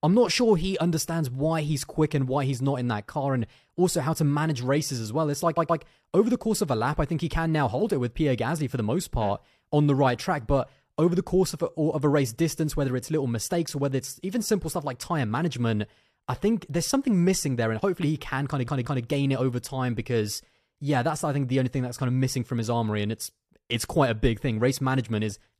I'm not sure he understands why he's quick and why he's not in that car and also how to manage races as well. It's like over the course of a lap, I think he can now hold it with Pierre Gasly for the most part on the right track. But over the course of a, of a race distance, whether it's little mistakes or whether it's even simple stuff like tyre management, I think there's something missing there and hopefully he can kind of gain it over time because yeah, that's, I think, the only thing that's kind of missing from his armory and it's, it's quite a big thing race management is